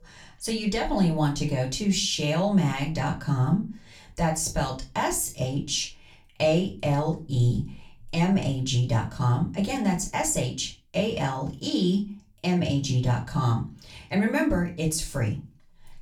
so you definitely want to go to shalemag.com that's spelled s-h-a-l-e-m-a-g.com again that's sh dot gcom And remember, it's free.